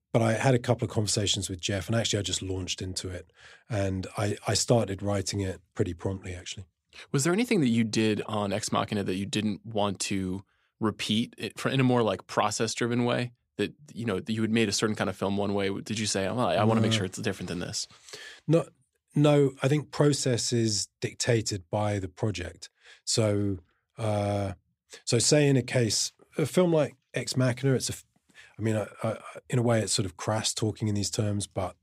but i had a couple of conversations with jeff and actually i just launched into it and i, I started writing it pretty promptly actually was there anything that you did on ex machina that you didn't want to repeat it for, in a more like process driven way that you know that you had made a certain kind of film one way did you say well, i, I want to uh, make sure it's different than this not, no, I think process is dictated by the project. So, uh, so say in a case, a film like X Machina. It's a, I mean, I, I, in a way, it's sort of crass talking in these terms, but